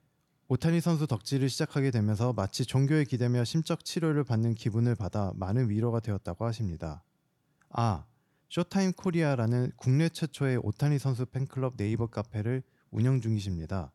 오타니 선수 덕질을 시작하게 되면서 마치 종교에 기대며 심적 치료를 받는 기분을 받아 많은 위로가 되었다고 하십니다. 아 쇼타임코리아라는 국내 최초의 오타니 선수 팬클럽 네이버 카페를 운영 중이십니다.